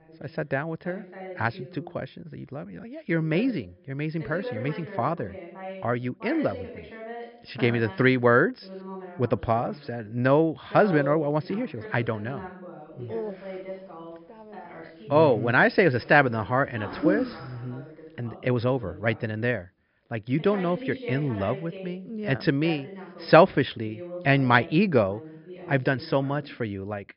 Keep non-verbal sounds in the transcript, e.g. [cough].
So I sat down with her, asked her the two questions that you love me. I'm like, yeah, you're amazing. You're an amazing person. You're an amazing father. Are you in love with me? She uh, gave me the three words with a pause, said, No husband or what wants to hear. She goes, I don't know. Oof, stab in the heart. Oh, mm-hmm. when I say it was a stab in the heart and a twist, [sighs] mm-hmm. and it was over right then and there. Like, you don't know if you're in love with me. Yeah. And to me, Selfishly and my ego, I've done so much for you. Like